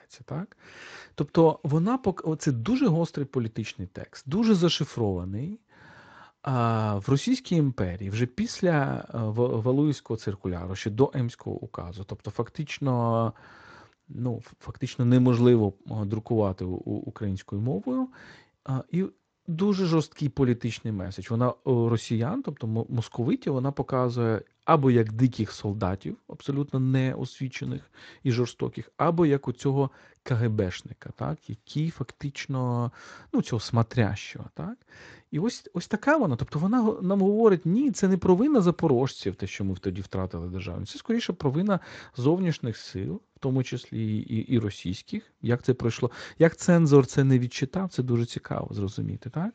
так? Тобто вона пок... це дуже гострий політичний текст, дуже зашифрований а, в Російській імперії вже після а, Валуївського циркуляру ще до Емського указу, тобто, фактично ну, фактично неможливо друкувати українською мовою. А, і дуже жорсткий політичний меседж. Вона росіян, тобто московитів, вона показує. Або як диких солдатів, абсолютно неосвічених і жорстоких, або як оцього КГБшника, так, який фактично, ну, цього сматрящого, так. І ось, ось така вона. Тобто вона нам говорить, ні, це не провина запорожців, те, що ми тоді втратили державу. Це скоріше провина зовнішніх сил, в тому числі і, і російських. Як це пройшло? Як цензор це не відчитав, це дуже цікаво зрозуміти,